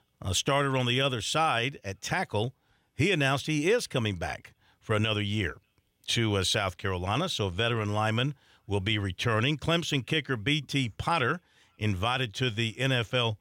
a uh, starter on the other side at tackle, he announced he is coming back for another year to uh, South Carolina. So, veteran lineman will be returning. Clemson kicker BT Potter invited to the NFL